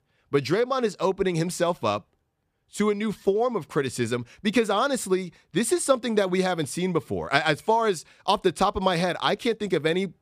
But Draymond is opening himself up to a new form of criticism because honestly, this is something that we haven't seen before. As far as off the top of my head, I can't think of any